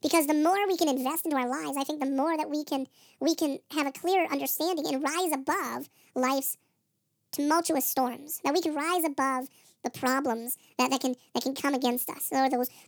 because the more we can invest into our lives, I think the more that we can we can have a clearer understanding and rise above life's tumultuous storms. That we can rise above the problems that, that can that can come against us, or those